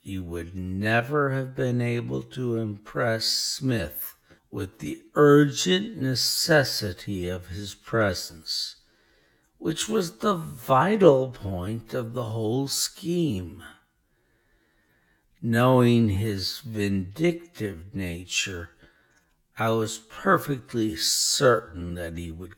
you would never have been able to impress Smith with the urgent necessity of his presence. Which was the vital point of the whole scheme. Knowing his vindictive nature, I was perfectly certain that he